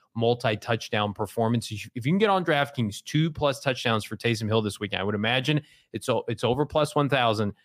multi touchdown performance. If you, if you can get on DraftKings two plus touchdowns for Taysom Hill this weekend, I would imagine it's o- it's over plus one thousand.